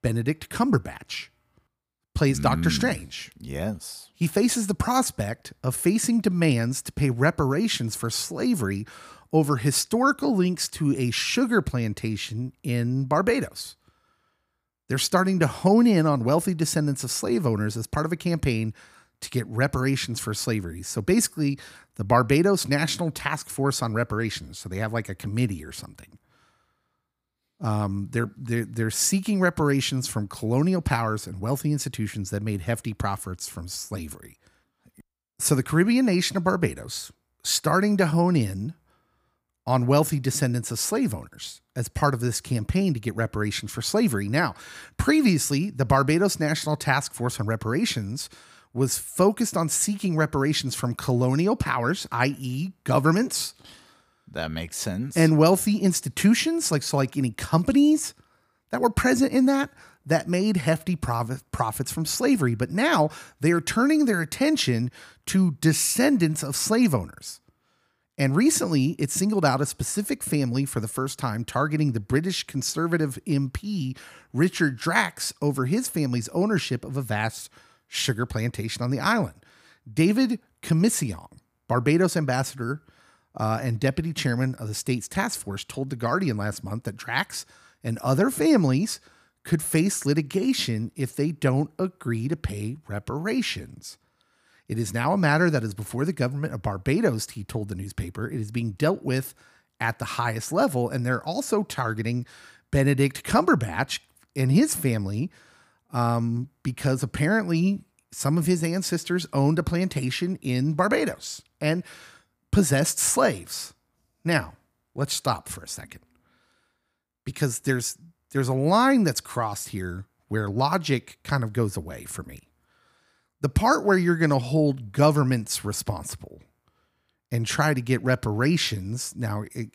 Benedict Cumberbatch, plays mm, Doctor Strange. Yes. He faces the prospect of facing demands to pay reparations for slavery over historical links to a sugar plantation in Barbados they're starting to hone in on wealthy descendants of slave owners as part of a campaign to get reparations for slavery so basically the barbados national task force on reparations so they have like a committee or something um, they're, they're, they're seeking reparations from colonial powers and wealthy institutions that made hefty profits from slavery so the caribbean nation of barbados starting to hone in on wealthy descendants of slave owners as part of this campaign to get reparations for slavery now previously the barbados national task force on reparations was focused on seeking reparations from colonial powers i e governments. that makes sense and wealthy institutions like so like any companies that were present in that that made hefty profit, profits from slavery but now they are turning their attention to descendants of slave owners and recently it singled out a specific family for the first time targeting the british conservative mp richard drax over his family's ownership of a vast sugar plantation on the island david comision barbados ambassador uh, and deputy chairman of the state's task force told the guardian last month that drax and other families could face litigation if they don't agree to pay reparations it is now a matter that is before the government of Barbados, he told the newspaper. It is being dealt with at the highest level. And they're also targeting Benedict Cumberbatch and his family um, because apparently some of his ancestors owned a plantation in Barbados and possessed slaves. Now, let's stop for a second because there's, there's a line that's crossed here where logic kind of goes away for me. The part where you're going to hold governments responsible and try to get reparations. Now,